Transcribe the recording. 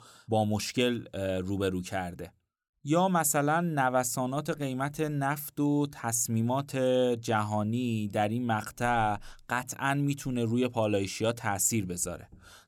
با مشکل روبرو کرده یا مثلا نوسانات قیمت نفت و تصمیمات جهانی در این مقطع قطعا میتونه روی پالایشیا تاثیر بذاره